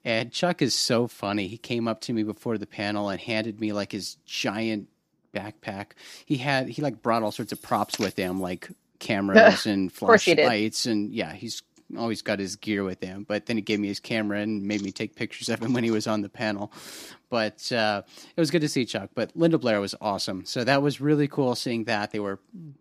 and chuck is so funny he came up to me before the panel and handed me like his giant Backpack. He had, he like brought all sorts of props with him, like cameras and flashlights. and yeah, he's always got his gear with him. But then he gave me his camera and made me take pictures of him when he was on the panel. But uh, it was good to see Chuck. But Linda Blair was awesome. So that was really cool seeing that. They were.